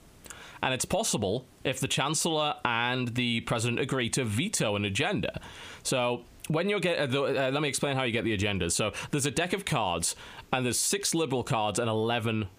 and it's possible if the chancellor and the president agree to veto an agenda so when you're getting uh, the uh, let me explain how you get the agenda so there's a deck of cards and there's six liberal cards and 11